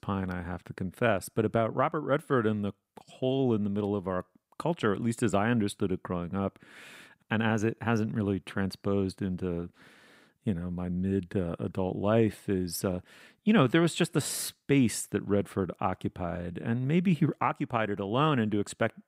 I have to confess but about Robert Redford and the hole in the middle of our culture at least as I understood it growing up and as it hasn't really transposed into you know my mid adult life is uh, you know there was just the space that Redford occupied and maybe he occupied it alone and to expect